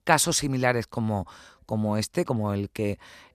casos similares como, como este, como el que,